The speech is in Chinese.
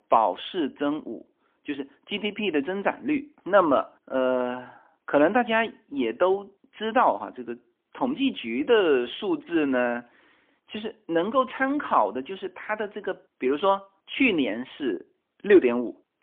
保市增五”，就是 GDP 的增长率。那么，呃，可能大家也都知道哈、啊，这个。统计局的数字呢，就是能够参考的，就是它的这个，比如说去年是六点五